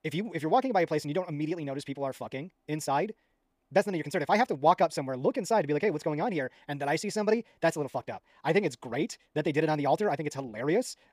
if you if you're walking by a place and you don't immediately notice people are fucking inside, that's none of your concern. If I have to walk up somewhere, look inside to be like, hey, what's going on here? And that I see somebody that's a little fucked up. I think it's great that they did it on the altar. I think it's hilarious uh,